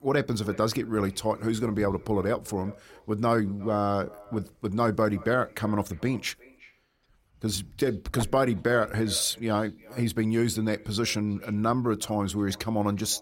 what happens if it does get really tight. Who's going to be able to pull it out for him with no uh, with with no Bodie Barrett coming off the bench? Because because Bodie Barrett has you know he's been used in that position a number of times where he's come on and just